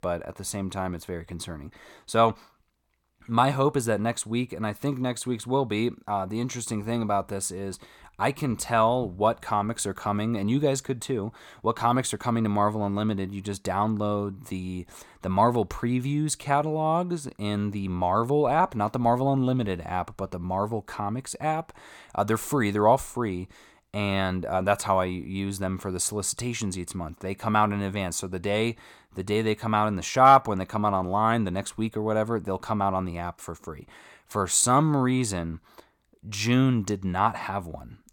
but at the same time, it's very concerning. So my hope is that next week and i think next weeks will be uh, the interesting thing about this is i can tell what comics are coming and you guys could too what comics are coming to marvel unlimited you just download the the marvel previews catalogs in the marvel app not the marvel unlimited app but the marvel comics app uh, they're free they're all free and uh, that's how i use them for the solicitations each month they come out in advance so the day the day they come out in the shop, when they come out online the next week or whatever, they'll come out on the app for free. For some reason, June did not have one.